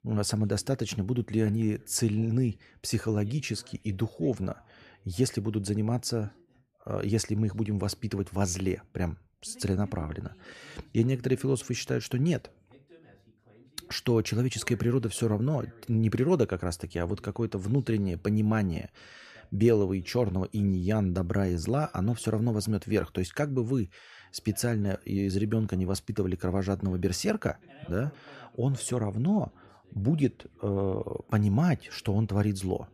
самодостаточны? Будут ли они цельны психологически и духовно, если будут заниматься, если мы их будем воспитывать во зле? Прям целенаправленно. И некоторые философы считают, что нет, что человеческая природа все равно, не природа как раз таки, а вот какое-то внутреннее понимание белого и черного и ньян добра и зла, оно все равно возьмет вверх. То есть как бы вы специально из ребенка не воспитывали кровожадного берсерка, да, он все равно будет э, понимать, что он творит зло.